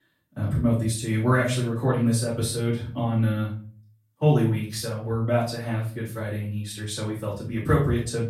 promote these to you we're actually recording this episode on uh, holy week so we're about to have good friday and easter so we felt it would be appropriate to